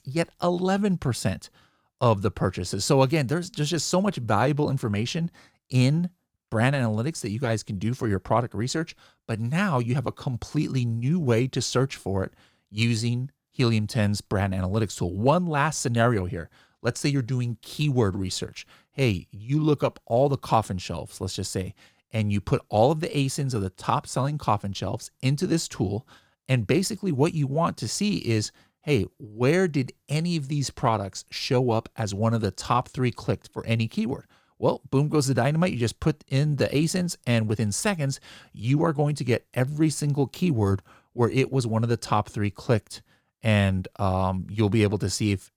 yet 11% of the purchases. So, again, there's just so much valuable information in brand analytics that you guys can do for your product research. But now you have a completely new way to search for it using Helium 10's brand analytics tool. One last scenario here. Let's say you're doing keyword research. Hey, you look up all the coffin shelves, let's just say, and you put all of the ASINs of the top selling coffin shelves into this tool. And basically, what you want to see is, hey, where did any of these products show up as one of the top three clicked for any keyword? Well, boom goes the dynamite. You just put in the ASINs, and within seconds, you are going to get every single keyword where it was one of the top three clicked, and um, you'll be able to see if,